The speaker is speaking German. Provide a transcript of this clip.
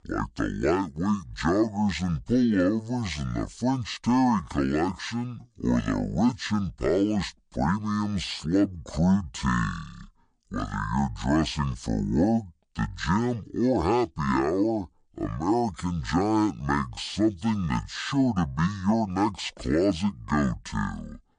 like the lightweight joggers and pullovers in the French Terry collection or the rich and polished premium slub crew tee whether you're dressing for work the gym or happy hour american giant makes something that's sure to be your next closet go-to